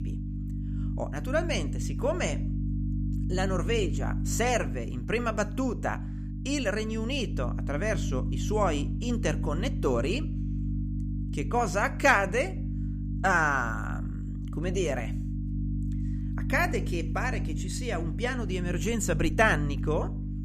Oh, naturalmente, siccome la Norvegia serve in prima battuta il Regno Unito attraverso i suoi interconnettori, che cosa accade? A uh, come dire. Accade che pare che ci sia un piano di emergenza britannico,